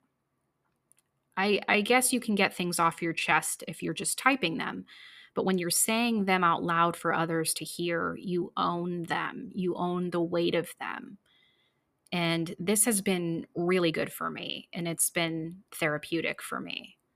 I, I guess you can get things off your chest if you're just typing them, but when you're saying them out loud for others to hear, you own them, you own the weight of them. And this has been really good for me, and it's been therapeutic for me.